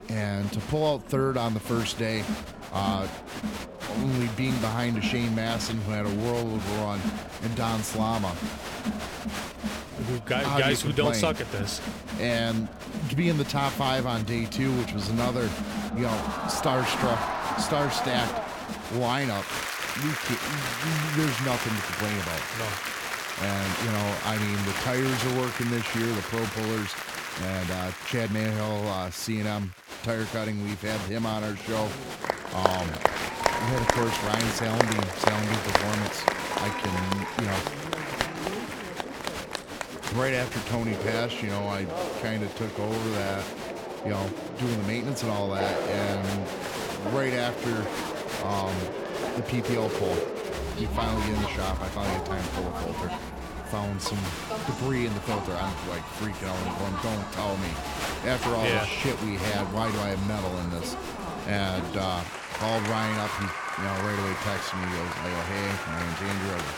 And to pull out third on the first day, uh, only being behind a Shane Masson who had a world of a run and Don Slama. Who guys, guys who complained. don't suck at this. And to be in the top five on day two, which was another, you know, star struck, star stacked lineup, we can't you, there's nothing to complain about. No. And you know, I mean the tires are working this year, the pro pullers and uh Chad Mayhill, uh C tire cutting, we've had him on our show. Um then of course Ryan Salambean, Salambean performance. I can you know right after Tony passed, you know, I kind of took over that, you know, doing the maintenance and all that, and right after um the PPL poll. We finally get in the shop. I finally get time to pull a filter. Found some debris in the filter. I'm like freaking out. I'm going, Don't tell me. After all yeah. the shit we had, why do I have metal in this? And uh, called Ryan up. He's, you know, right away texts me. He goes, I go, hey, my name's Andrew. I work